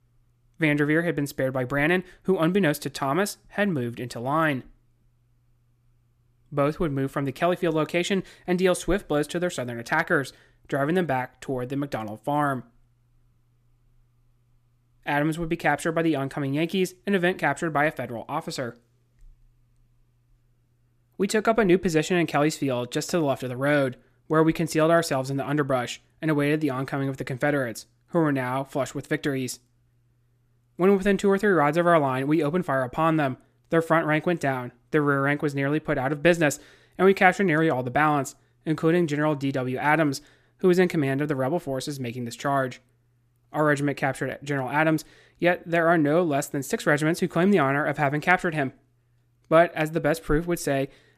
Vanderveer had been spared by Brannan, who, unbeknownst to Thomas, had moved into line. Both would move from the Kellyfield location and deal swift blows to their southern attackers, driving them back toward the McDonald farm. Adams would be captured by the oncoming Yankees, an event captured by a federal officer. We took up a new position in Kelly's Field just to the left of the road where we concealed ourselves in the underbrush and awaited the oncoming of the confederates who were now flushed with victories when within two or three rods of our line we opened fire upon them their front rank went down their rear rank was nearly put out of business and we captured nearly all the balance including general D W Adams who was in command of the rebel forces making this charge our regiment captured general Adams yet there are no less than 6 regiments who claim the honor of having captured him but as the best proof would say